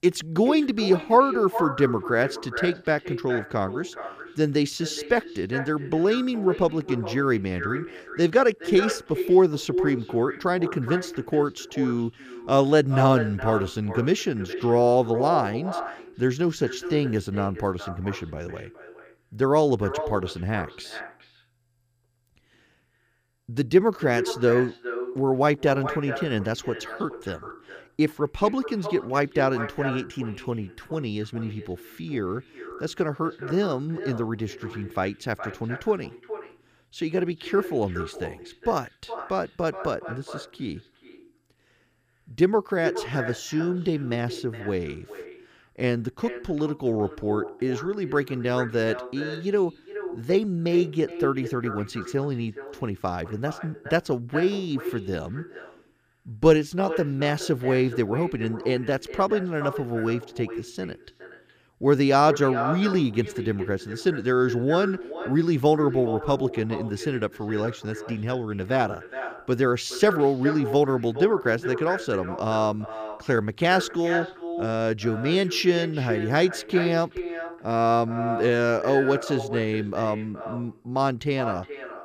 it's going to be harder for Democrats to take back control of Congress. Than they suspected, and they're blaming Republican gerrymandering. They've got a case before the Supreme Court trying to convince the courts to uh, let nonpartisan commissions draw the lines. There's no such thing as a nonpartisan commission, by the way. They're all a bunch of partisan hacks. The Democrats, though, were wiped out in 2010, and that's what's hurt them. If Republicans get wiped out in 2018 and 2020, as many people fear, that's going to hurt them in the redistricting fights after 2020. So you got to be careful on these things. But, but, but, but, and this is key Democrats have assumed a massive wave. And the Cook Political Report is really breaking down that, you know, they may get 30, 31 seats. They only need 25. And that's, that's a wave for them. But it's not the massive wave that we're hoping. And, and that's probably not enough of a wave to take the Senate, where the odds are really against the Democrats in the Senate. There is one really vulnerable Republican in the Senate up for reelection. That's Dean Heller in Nevada. But there are several really vulnerable Democrats that could offset them um, Claire McCaskill, uh, Joe Manchin, Heidi Heitzkamp, um, uh, oh, what's his name? Um, Montana.